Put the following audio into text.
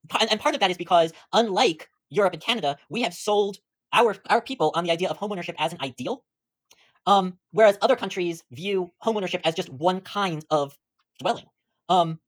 and, and part of that is because unlike europe and canada we have sold our our people on the idea of home ownership as an ideal um, whereas other countries view home ownership as just one kind of dwelling um,